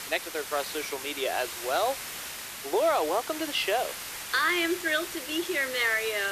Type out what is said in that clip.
connect with her across social media as well. Laura, welcome to the show. I am thrilled to be here, Mario.